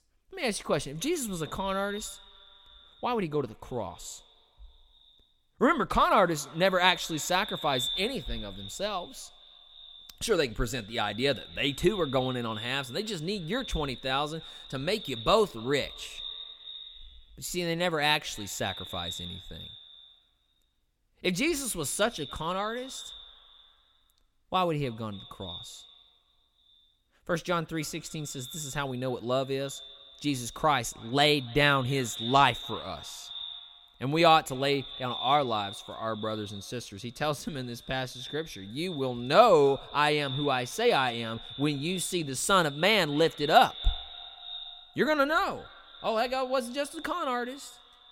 Let me ask you a question: If Jesus was a con artist, why would he go to the cross? Remember, con artists never actually sacrifice anything of themselves. Sure, they can present the idea that they too are going in on halves, and they just need your twenty thousand to make you both rich. You see, they never actually sacrifice anything. If Jesus was such a con artist, why would He have gone to the cross? First John three sixteen says, "This is how we know what love is." Jesus Christ laid down His life for us, and we ought to lay down our lives for our brothers and sisters. He tells them in this passage of Scripture, "You will know I am who I say I am when you see the Son of Man lifted up." You're going to know. Oh, that guy wasn't just a con artist.